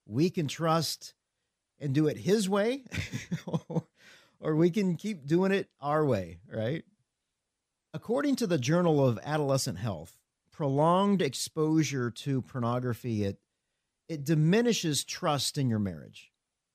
we can trust and do it his way or we can keep doing it our way right according to the journal of adolescent health prolonged exposure to pornography it it diminishes trust in your marriage